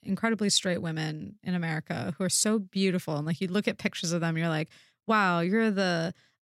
incredibly straight women in america who are so beautiful and like you look at pictures of them you're like Wow, you're the